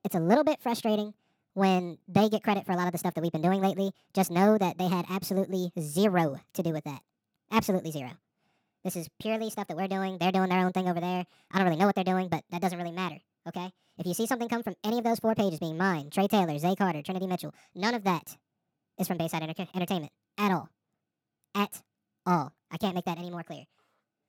It's a little bit frustrating when they get credit for a lot of the stuff that we've been doing lately. Just know that they had absolutely zero to do with that. Absolutely zero. This is purely stuff that we're doing. They're doing their own thing over there. I don't really know what they're doing, but that doesn't really matter. Okay? If you see something come from any of those four pages being mine, Trey Taylor, Zay Carter, Trinity Mitchell, none of that is from Bayside Inter- Entertainment at all. At all. I can't make that any more clear.